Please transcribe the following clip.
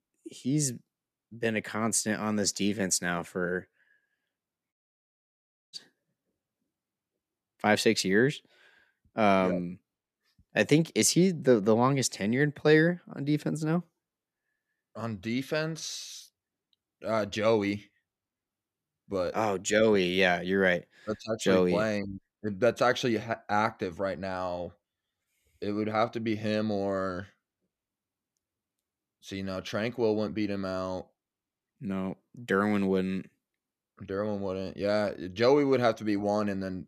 he's been a constant on this defense now for what years, five six years, um. Yeah. I think is he the, the longest tenured player on defense now? On defense, uh, Joey. But oh, Joey, yeah, you're right. That's actually Joey. playing. That's actually ha- active right now. It would have to be him or. See now, Tranquil wouldn't beat him out. No, Derwin wouldn't. Derwin wouldn't. Yeah, Joey would have to be one, and then